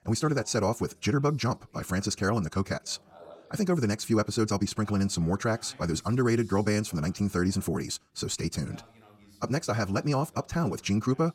And we started that set off with Jitterbug Jump by Francis Carroll and the Coquettes. I think over the next few episodes, I'll be sprinkling in some more tracks by those underrated girl bands from the 1930s and 40s, so stay tuned. Up next, I have Let Me Off Uptown with Gene Krupa,